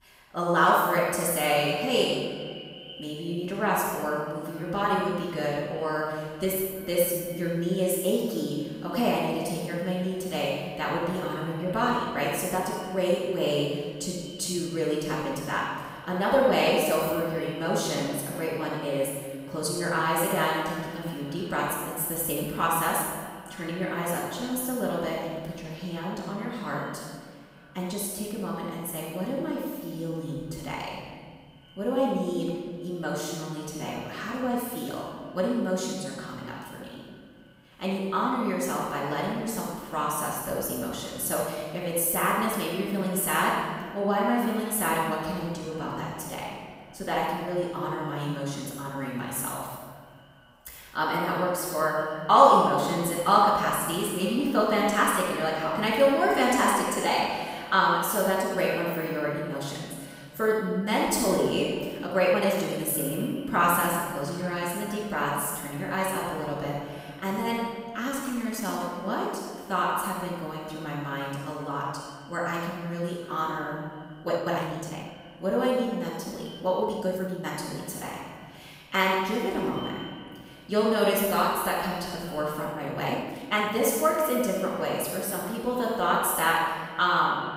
allow for it to say, hey, maybe you need to rest or moving your body would be good or this this your knee is achy okay i need to take care of my knee today that would be honoring your body right so that's a great way to to really tap into that another way so for your emotions a great one is closing your eyes again and taking a few deep breaths it's the same process turning your eyes up just a little bit and you put your hand on your heart and just take a moment and say what am i feeling today what do i need Emotionally today? How do I feel? What emotions are coming up for me? And you honor yourself by letting yourself process those emotions. So if it's sadness, maybe you're feeling sad. Well, why am I feeling sad? And what can I do about that today so that I can really honor my emotions, honoring myself? Um, and that works for all emotions in all capacities. Maybe you feel fantastic, and you're like, "How can I feel more fantastic today?" Um, so that's a great one for your emotions. For mentally, a great one is doing the same process of closing your eyes and the deep breaths, turning your eyes up a little bit, and then asking yourself, "What thoughts have been going through my mind a lot? Where I can really honor what what I need today? What do I need mentally? What will be good for me mentally today?" And give it a moment you'll notice thoughts that come to the forefront right away and this works in different ways for some people the thoughts that um,